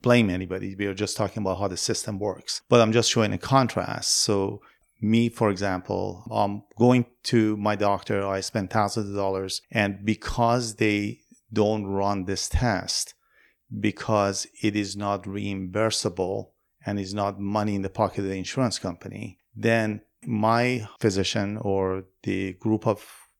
blame anybody. We are just talking about how the system works. But I'm just showing a contrast. So me, for example, I'm going to my doctor. I spend thousands of dollars. And because they don't run this test, because it is not reimbursable, and is not money in the pocket of the insurance company then my physician or the group of